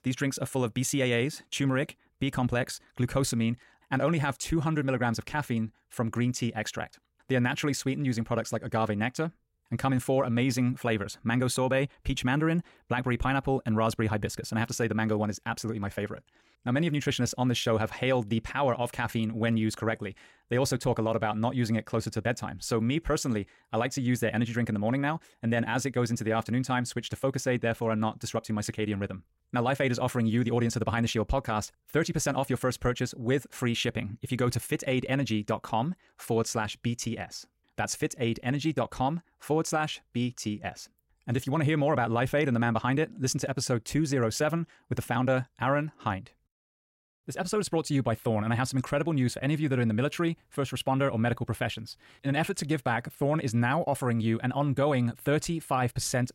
these drinks are full of BCAAs, turmeric, B complex, glucosamine, and only have 200 milligrams of caffeine from green tea extract. They are naturally sweetened using products like agave nectar. And come in four amazing flavors mango sorbet, peach mandarin, blackberry pineapple, and raspberry hibiscus. And I have to say, the mango one is absolutely my favorite. Now, many of nutritionists on this show have hailed the power of caffeine when used correctly. They also talk a lot about not using it closer to bedtime. So, me personally, i like to use their energy drink in the morning now and then as it goes into the afternoon time switch to focus aid therefore i'm not disrupting my circadian rhythm now LifeAid is offering you the audience of the behind the shield podcast 30% off your first purchase with free shipping if you go to fitaidenergy.com forward slash bts that's fitaidenergy.com forward slash bts and if you want to hear more about LifeAid and the man behind it, listen to episode 207 with the founder, Aaron Hind. This episode is brought to you by Thorne, and I have some incredible news for any of you that are in the military, first responder, or medical professions. In an effort to give back, Thorn is now offering you an ongoing